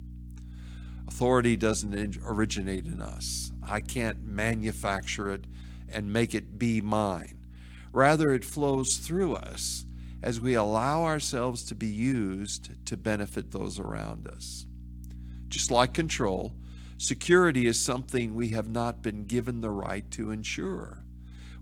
Authority doesn't originate in us, I can't manufacture it and make it be mine. Rather, it flows through us. As we allow ourselves to be used to benefit those around us. Just like control, security is something we have not been given the right to ensure.